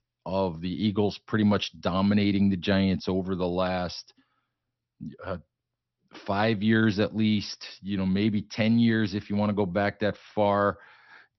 of the Eagles pretty much dominating the Giants over the last? Uh, five years at least you know maybe 10 years if you want to go back that far